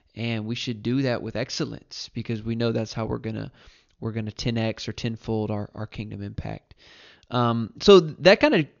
And we should do that with excellence because we know that's how we're going to we're going to 10x or tenfold our, our kingdom impact. Um, so that kind of